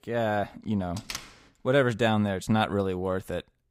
yeah, you know, whatever's down there, it's not really worth it. Right.